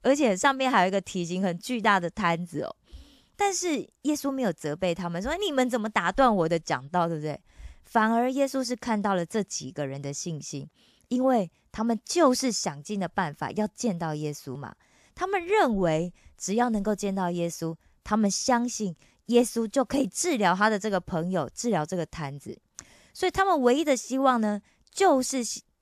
而且上面还有一个体型很巨大的摊子哦。但是耶稣没有责备他们，说你们怎么打断我的讲道，对不对？反而耶稣是看到了这几个人的信心，因为他们就是想尽了办法要见到耶稣嘛。他们认为只要能够见到耶稣，他们相信。耶稣就可以治疗他的这个朋友，治疗这个摊子，所以他们唯一的希望呢，就是